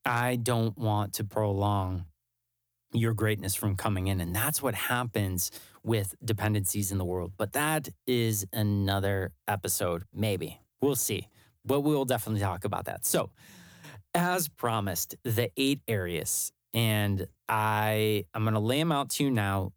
I don't want to prolong your greatness from coming in and that's what happens with dependencies in the world. But that is another episode maybe. We'll see. But we will definitely talk about that. So, as promised, the 8 areas and I, I'm going to lay them out to you now.